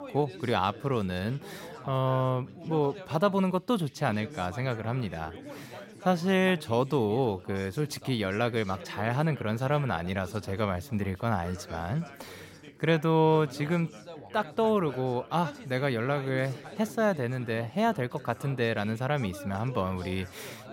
그리고 앞으로는, 어, 뭐 받아보는 것도 좋지 않을까 생각을 합니다. 사실 저도 그 솔직히 연락을 막잘 하는 그런 사람은 아니라서 제가 말씀드릴 건 아니지만, 그래도 지금 딱 떠오르고, 아, 내가 연락을 했어야 되는데, 해야 될것 같은데, 라는 사람이 있으면 한번 우리,